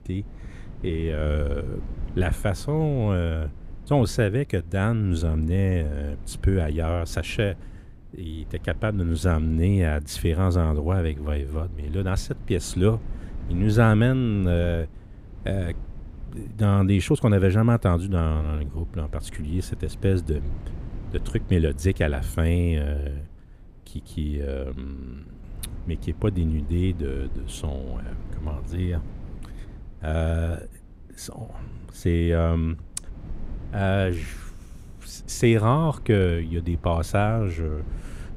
Et euh, la façon euh, tu sais, on savait que Dan nous emmenait un petit peu ailleurs. Sachez, il était capable de nous emmener à différents endroits avec Vaivod. Mais là, dans cette pièce-là, il nous emmène euh, euh, dans des choses qu'on n'avait jamais entendues dans, dans le groupe en particulier, cette espèce de, de truc mélodique à la fin euh, qui, qui euh, mais qui n'est pas dénudé de, de son euh, comment dire des euh, c'est c'est rare qu'il y a des passages